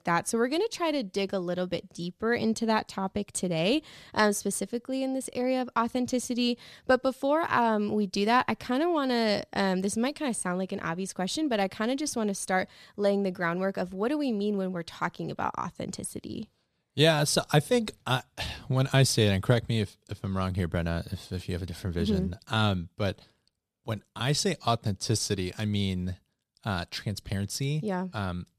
that. So we're going to try to dig a little bit deeper into that topic today, um, specifically in this area of authenticity. But before um, we do that, I kind of want to, um, this might kind of sound like an obvious question, but I kind of just want to start laying the groundwork of what do we mean when we're talking about authenticity? Yeah, so I think I, when I say it, and correct me if, if I'm wrong here, Brenna, if, if you have a different vision, mm-hmm. um, but when I say authenticity, I mean uh, transparency. Yeah. Um,